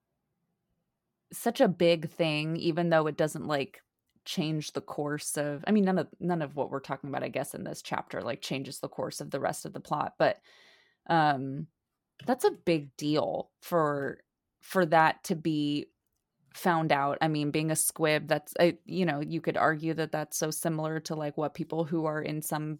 such a big thing even though it doesn't like change the course of i mean none of none of what we're talking about i guess in this chapter like changes the course of the rest of the plot but um that's a big deal for for that to be found out i mean being a squib that's I, you know you could argue that that's so similar to like what people who are in some